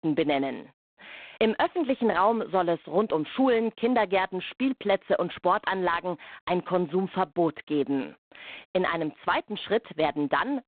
benennen. Im öffentlichen Raum soll es rund um Schulen, Kindergärten, Spielplätze und Sportanlagen ein Konsumverbot geben. In einem zweiten Schritt werden dann